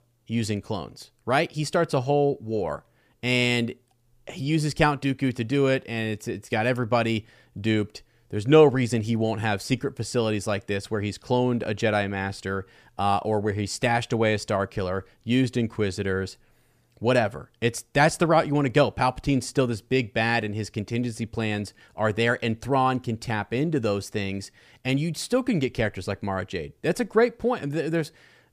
using clones, right? He starts a whole war and he uses Count Dooku to do it, and it's it's got everybody duped. There's no reason he won't have secret facilities like this, where he's cloned a Jedi Master, uh, or where he stashed away a Star Killer, used Inquisitors, whatever. It's that's the route you want to go. Palpatine's still this big bad, and his contingency plans are there, and Thrawn can tap into those things. And you still can get characters like Mara Jade. That's a great point. There's